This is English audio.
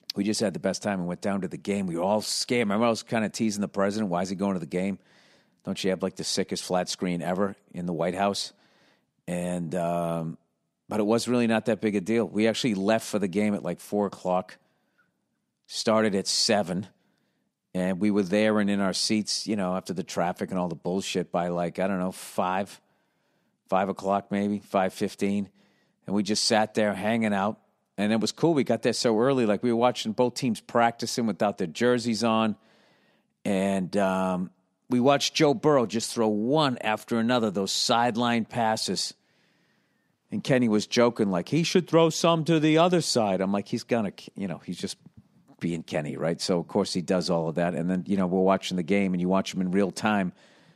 we just had the best time and went down to the game. We were all scared. Remember, I was kinda of teasing the president. Why is he going to the game? Don't you have like the sickest flat screen ever in the White House? And um, but it was really not that big a deal. We actually left for the game at like four o'clock, started at seven, and we were there and in our seats, you know, after the traffic and all the bullshit by like, I don't know, five, five o'clock maybe, five fifteen. And we just sat there hanging out. And it was cool. We got there so early. Like, we were watching both teams practicing without their jerseys on. And um, we watched Joe Burrow just throw one after another, those sideline passes. And Kenny was joking, like, he should throw some to the other side. I'm like, he's going to, you know, he's just being Kenny, right? So, of course, he does all of that. And then, you know, we're watching the game and you watch him in real time